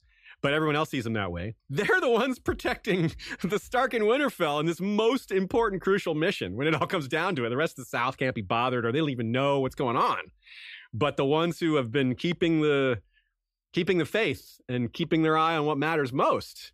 but everyone else sees them that way. They're the ones protecting the Stark and Winterfell in this most important, crucial mission. When it all comes down to it, the rest of the South can't be bothered, or they don't even know what's going on. But the ones who have been keeping the keeping the faith and keeping their eye on what matters